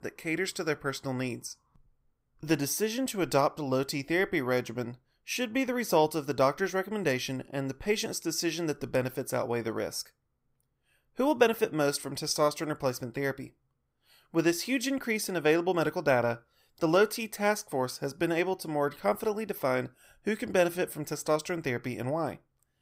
that caters to their personal needs. The decision to adopt a low T therapy regimen should be the result of the doctor's recommendation and the patient's decision that the benefits outweigh the risk. Who will benefit most from testosterone replacement therapy? With this huge increase in available medical data, the low T task force has been able to more confidently define who can benefit from testosterone therapy and why.